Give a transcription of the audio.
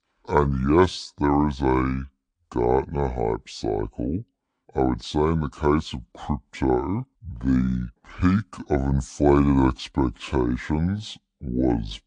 And yes, there is a Gartner hype cycle. I would say in the case of crypto, the peak of inflated expectations was